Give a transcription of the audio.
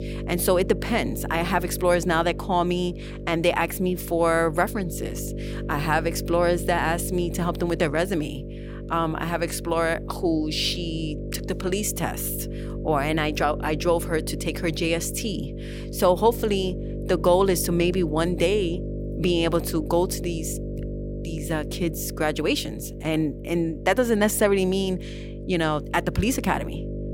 And so it depends. I have explorers now that call me and they ask me for references. I have explorers that ask me to help them with their resume. Um, I have Explorer who she took the police test, or and I drove I drove her to take her JST. So hopefully the goal is to maybe one day be able to go to these these uh, kids graduations, and and that doesn't necessarily mean you know at the police academy